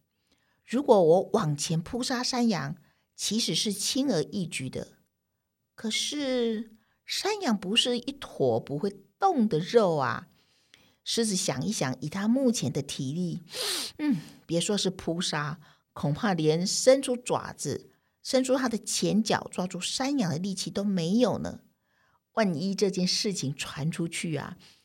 。如果我往前扑杀山羊，其实是轻而易举的。可是，山羊不是一坨不会动的肉啊。狮子想一想，以他目前的体力，嗯，别说是扑杀，恐怕连伸出爪子、伸出它的前脚抓住山羊的力气都没有呢。万一这件事情传出去啊